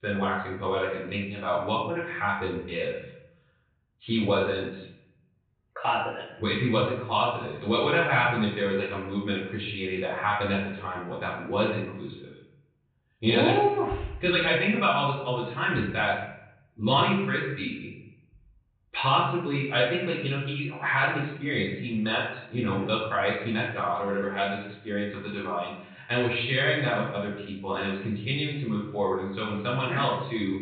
been waxing poetic and thinking about what would have happened if he wasn't closeted. If he wasn't closeted. What would have happened if there was like a movement of Christianity that happened at the time what that was inclusive? you know there's cuz like i think about all this all the time is that lonnie frisbee possibly i think like you know he had an experience he met you know mm-hmm. the christ he met god or whatever had this experience of the divine and was sharing that with other people and it was continuing to move forward and so when someone mm-hmm. else who